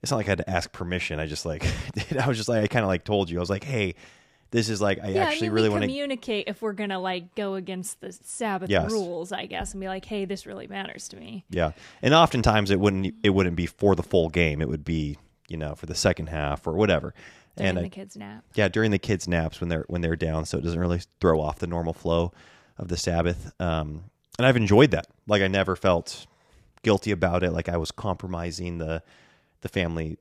It's not like I had to ask permission. I just like, I was just like, I kind of like told you, I was like, Hey, this is like I yeah, actually I mean, really want to communicate if we're going to like go against the Sabbath yes. rules, I guess, and be like, "Hey, this really matters to me." Yeah. And oftentimes it wouldn't it wouldn't be for the full game. It would be, you know, for the second half or whatever. During and I, the kids nap. Yeah, during the kids naps when they're when they're down, so it doesn't really throw off the normal flow of the Sabbath. Um and I've enjoyed that like I never felt guilty about it like I was compromising the the family,